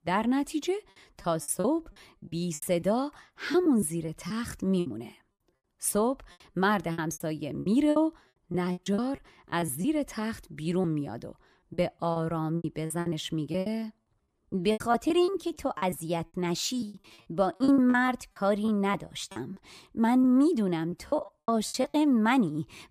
در نتیجه تا صبح بی صدا همون زیر تخت میمونه صبح مرد همسایه میره و نجار از زیر تخت بیرون میاد و به آرامی به زنش میگه به خاطر اینکه تو اذیت نشی با این مرد کاری نداشتم من میدونم تو عاشق منی